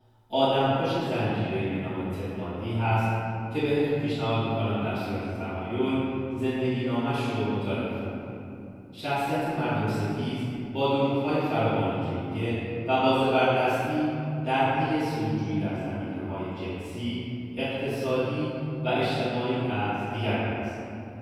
آدمکش زنجیری به نام تدباندی هست که بهتون پیشنهاد میکنم در صورت تمایل زندگی نامش رو مطالعه بفرمایید. شخصیت مردم ستیز با دروغهای فراوانی که میگه و با زبردستی در پی سودجویی در زمینه های جنسی، اقتصادی و اجتماعی از دیگران است.